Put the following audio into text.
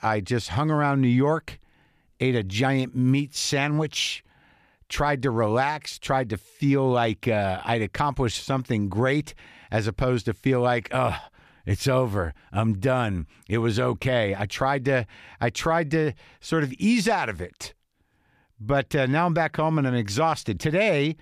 I just hung around New York, ate a giant meat sandwich, tried to relax, tried to feel like uh, I'd accomplished something great as opposed to feel like uh it's over. I'm done. It was okay. I tried to I tried to sort of ease out of it. But uh, now I'm back home and I'm exhausted. Today